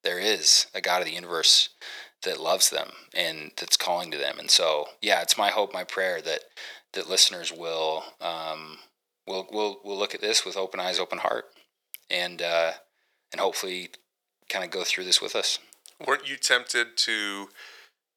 there is a God of the universe that loves them and that's calling to them and so yeah it's my hope my prayer that that listeners will um will will will look at this with open eyes open heart and uh and hopefully, kind of go through this with us. Weren't you tempted to,